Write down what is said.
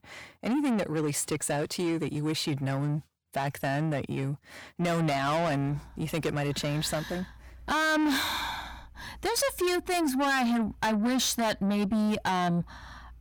Anything that really sticks out to you that you wish you'd known back then that you know now and you think it might have changed something um there's a few things where i had i wish that maybe um